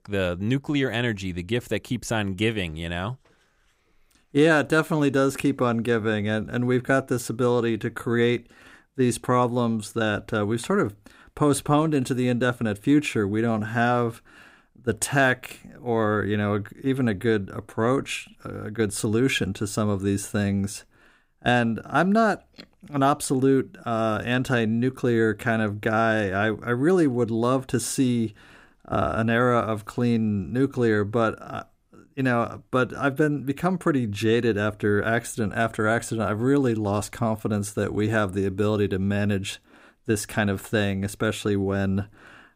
The nuclear energy, the gift that keeps on giving. You know. Yeah, it definitely does keep on giving, and and we've got this ability to create. These problems that uh, we've sort of postponed into the indefinite future—we don't have the tech, or you know, even a good approach, a good solution to some of these things. And I'm not an absolute uh, anti-nuclear kind of guy. I, I really would love to see uh, an era of clean nuclear, but. I, you know, but I've been become pretty jaded after accident after accident. I've really lost confidence that we have the ability to manage this kind of thing, especially when